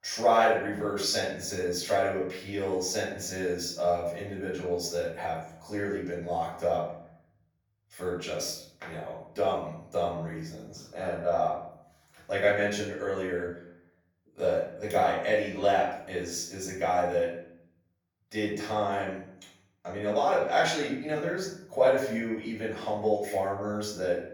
try to reverse sentences, try to appeal sentences of individuals that have clearly been locked up for just you know dumb dumb reasons. And uh, like I mentioned earlier, the the guy Eddie Lepp is is a guy that did time i mean a lot of actually you know there's quite a few even humboldt farmers that